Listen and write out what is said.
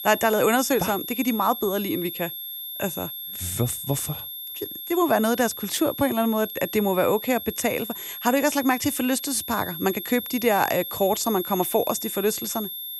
der, der er lavet undersøgelser Hvad? om, det kan de meget bedre lide, end vi kan. Altså, hvorfor? Det må være noget af deres kultur på en eller anden måde, at det må være okay at betale for. Har du ikke også lagt mærke til forlystelsespakker? Man kan købe de der øh, kort, som man kommer os i forlystelserne.